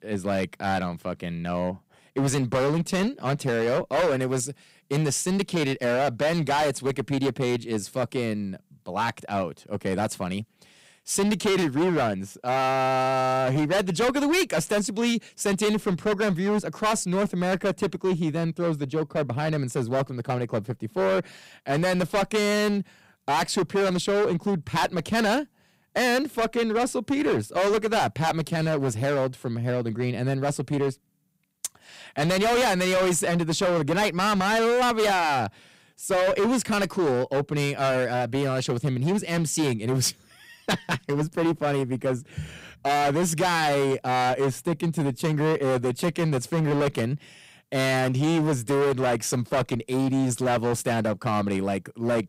is like i don't fucking know it was in burlington ontario oh and it was in the syndicated era ben guyatt's wikipedia page is fucking Blacked out. Okay, that's funny. Syndicated reruns. Uh he read the joke of the week, ostensibly sent in from program viewers across North America. Typically, he then throws the joke card behind him and says, Welcome to Comedy Club 54. And then the fucking acts who appeared on the show include Pat McKenna and fucking Russell Peters. Oh, look at that. Pat McKenna was Harold from harold and Green. And then Russell Peters. And then, oh yeah. And then he always ended the show with good night, mom. I love ya. So it was kind of cool opening or uh, being on a show with him, and he was MCing, and it was, it was pretty funny because uh, this guy uh, is sticking to the chinger, uh, the chicken that's finger licking and he was doing like some fucking 80s level stand-up comedy like like